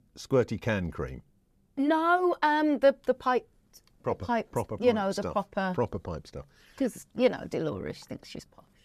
squirty can cream no um the the pipe proper, proper pipe you know pipe the stuff. proper proper pipe stuff because you know delores thinks she's posh